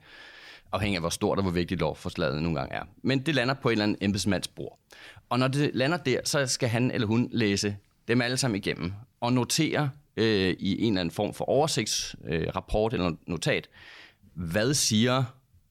afhængig af, hvor stort og hvor vigtigt lovforslaget nogle gange er. Men det lander på en eller anden embedsmands bord. Og når det lander der, så skal han eller hun læse dem alle sammen igennem og notere øh, i en eller anden form for oversigtsrapport eller notat, hvad siger